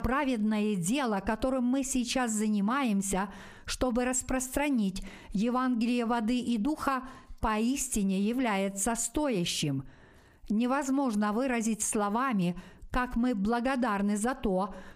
праведное дело, которым мы сейчас занимаемся, чтобы распространить Евангелие воды и духа поистине является стоящим. Невозможно выразить словами, как мы благодарны за то,